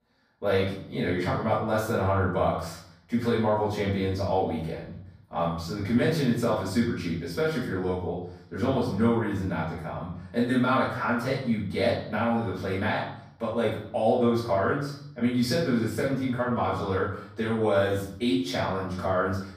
Like you know, you're talking about less than hundred bucks to play Marvel Champions all weekend. Um, so the convention itself is super cheap, especially if you're local. There's almost no reason not to come. And the amount of content you get, not only the playmat, but like all those cards. I mean, you said there was a 17 card modular. There was eight challenge cards.